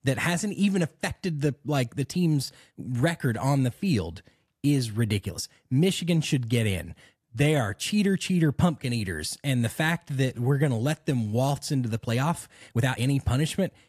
that hasn't even affected the like the team's record on the field is ridiculous. Michigan should get in. They are cheater cheater pumpkin eaters and the fact that we're going to let them waltz into the playoff without any punishment